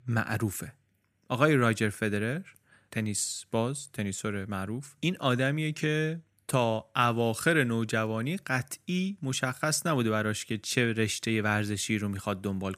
معروفه. آقای راجر فدرر، تنیس باز، تنیسور معروف، این آدمیه که تا اواخر نوجوانی قطعی مشخص نبوده براش که چه رشته ورزشی رو میخواد دنبال